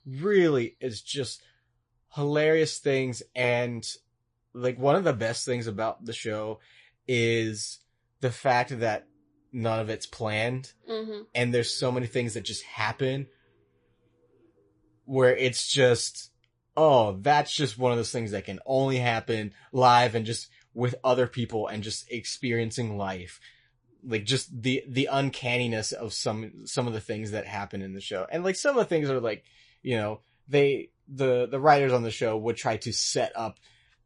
really is just hilarious things and like one of the best things about the show is the fact that none of it's planned mm-hmm. and there's so many things that just happen where it's just oh that's just one of those things that can only happen live and just with other people and just experiencing life like just the the uncanniness of some some of the things that happen in the show and like some of the things are like you know they the, the writers on the show would try to set up,